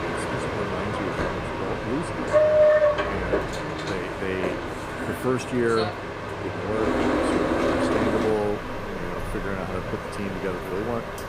It's because it reminds you of how much losing they've done, and you know they they the first year didn't work, sort of understandable. You know, figuring out how to put the team together that they really want.